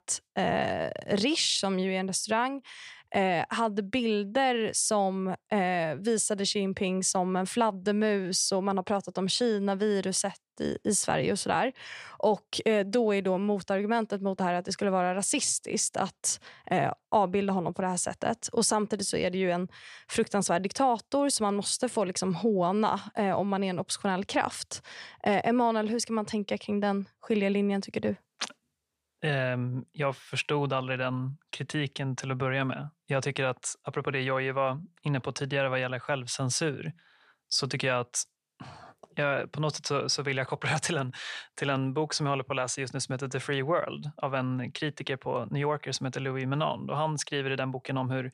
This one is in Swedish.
Rish som ju är en restaurang hade bilder som visade Xi Jinping som en fladdermus och man har pratat om Kina-viruset. I, i Sverige. och, så där. och eh, Då är då motargumentet mot det här att det skulle vara rasistiskt att eh, avbilda honom på det här sättet. Och Samtidigt så är det ju en fruktansvärd diktator som man måste få liksom, håna eh, om man är en oppositionell kraft. Eh, Emanuel, hur ska man tänka kring den skiljelinjen? Jag förstod aldrig den kritiken till att börja med. Jag tycker att, Apropå det ju var inne på tidigare vad gäller självcensur, så tycker jag att... På något sätt så vill jag koppla det här till en, till en bok som jag håller på att läsa just nu som heter The Free World av en kritiker på New Yorker som heter Louis Menon. Han skriver i den boken om hur